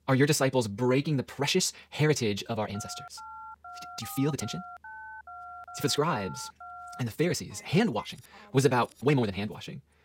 are your disciples breaking the precious heritage of our ancestors? Do you feel the tension? See, for the scribes and the Pharisees, hand washing was about way more than hand washing.